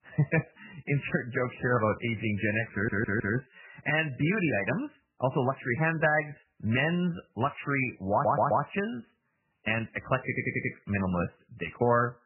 Insert joke here about aging Gen Xers and beauty items, also luxury handbags, men's luxury watches, and eclectic minimalist decor.